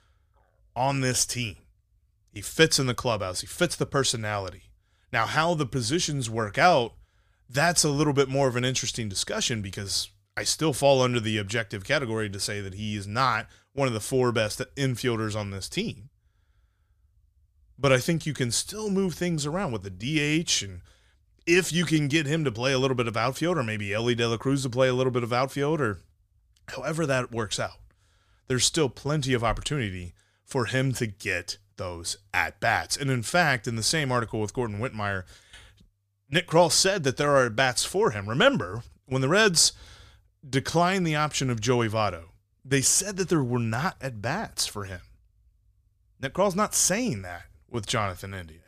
on this team, he fits in the clubhouse, he fits the personality. Now, how the positions work out, that's a little bit more of an interesting discussion because. I still fall under the objective category to say that he is not one of the four best infielders on this team. But I think you can still move things around with the DH. And if you can get him to play a little bit of outfield, or maybe Ellie De La Cruz to play a little bit of outfield, or however that works out, there's still plenty of opportunity for him to get those at bats. And in fact, in the same article with Gordon Whitmire, Nick Kroll said that there are bats for him. Remember, when the Reds decline the option of Joey Votto they said that there were not at bats for him Nick Carl's not saying that with Jonathan India